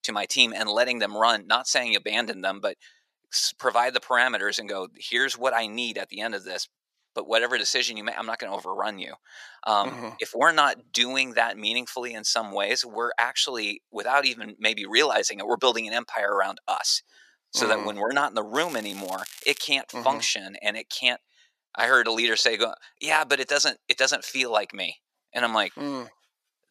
to my team and letting them run not saying abandon them but provide the parameters and go here's what i need at the end of this but whatever decision you make i'm not going to overrun you um, mm-hmm. if we're not doing that meaningfully in some ways we're actually without even maybe realizing it we're building an empire around us so mm-hmm. that when we're not in the room anymore it can't mm-hmm. function and it can't i heard a leader say go yeah but it doesn't it doesn't feel like me and i'm like mm-hmm.